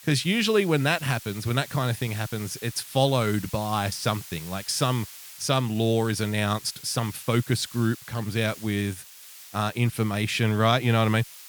usually when that happens when that kind of thing happens it's followed by something like some some law is announced some focus group comes out with uh, information right you know what i mean